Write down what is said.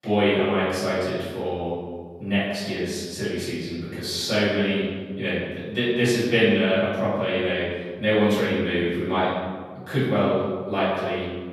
boy, am I excited for. Next year's silly season because so many, you know, this has been a a proper, you know, no one's really moved. We might, could well, likely